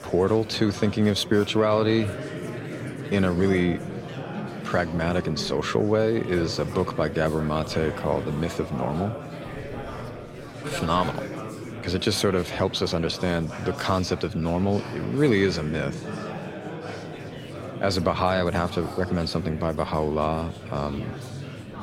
portal to thinking of spirituality in a really pragmatic and social way is a book by Gabor Mate called The Myth of Normal. Phenomenal. Because it just sort of helps us understand the concept of normal. It really is a myth. As a Baha'i, I would have to recommend something by Baha'u'llah. Um,